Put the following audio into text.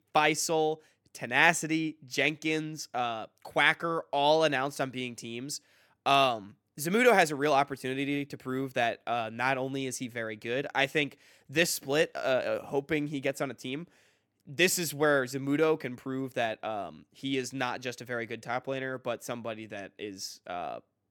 Faisal, Tenacity, Jenkins, uh Quacker all announced on being teams. Um Zamudo has a real opportunity to prove that uh not only is he very good. I think this split uh, uh hoping he gets on a team. This is where Zamudo can prove that um he is not just a very good top laner but somebody that is uh